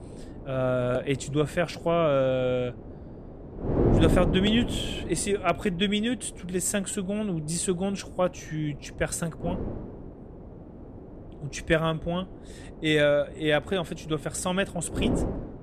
euh, et tu dois faire, je crois, euh, tu dois faire deux minutes. Et c'est après deux minutes, toutes les cinq secondes ou 10 secondes, je crois, tu, tu perds 5 points où tu perds un point, et, euh, et après, en fait, tu dois faire 100 mètres en sprint dans,